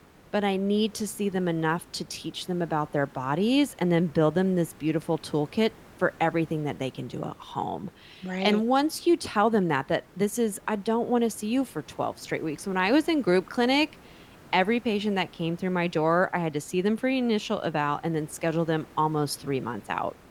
but I need to see them enough to teach them about their bodies and then build them this beautiful toolkit for everything that they can do at home. Right. And once you tell them that, that this is, I don't want to see you for 12 straight weeks. When I was in group clinic, every patient that came through my door, I had to see them for initial eval and then schedule them almost three months out